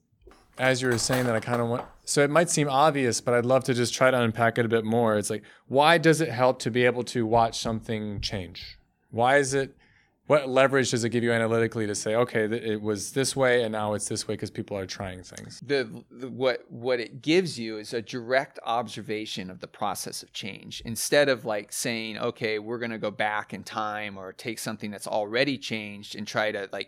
As you were saying, that I kind of want. So it might seem obvious, but I'd love to just try to unpack it a bit more. It's like, why does it help to be able to watch something change? Why is it. What leverage does it give you analytically to say, okay, it was this way, and now it's this way because people are trying things. The, the, what what it gives you is a direct observation of the process of change, instead of like saying, okay, we're going to go back in time or take something that's already changed and try to